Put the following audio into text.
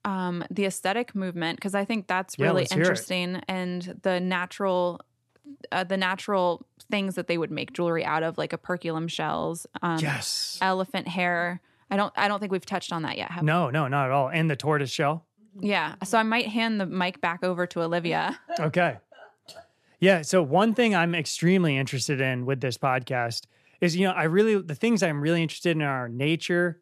um, the aesthetic movement because I think that's yeah, really interesting and the natural. Uh, the natural things that they would make jewelry out of, like operculum perculum shells, um, yes, elephant hair. I don't, I don't think we've touched on that yet. Have no, we? no, not at all. And the tortoise shell. Yeah. So I might hand the mic back over to Olivia. okay. Yeah. So one thing I'm extremely interested in with this podcast is, you know, I really the things I'm really interested in are nature,